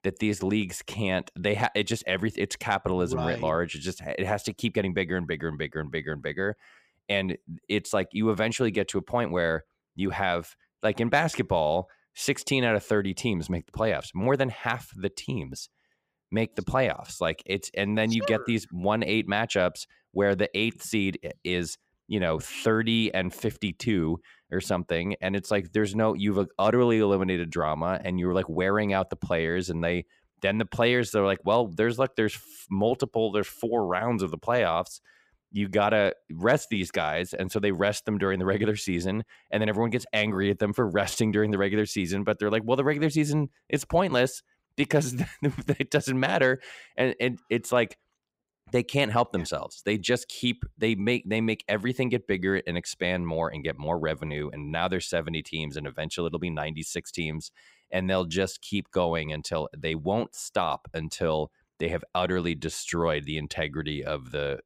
that these leagues can't they have it. just every it's capitalism right. writ large it just it has to keep getting bigger and, bigger and bigger and bigger and bigger and bigger and it's like you eventually get to a point where you have like in basketball 16 out of 30 teams make the playoffs more than half the teams make the playoffs like it's and then you sure. get these 1-8 matchups where the eighth seed is you know 30 and 52 or something and it's like there's no you've utterly eliminated drama and you're like wearing out the players and they then the players they're like well there's like there's multiple there's four rounds of the playoffs you got to rest these guys and so they rest them during the regular season and then everyone gets angry at them for resting during the regular season but they're like well the regular season it's pointless because it doesn't matter and and it's like they can't help themselves they just keep they make they make everything get bigger and expand more and get more revenue and now there's 70 teams and eventually it'll be 96 teams and they'll just keep going until they won't stop until they have utterly destroyed the integrity of the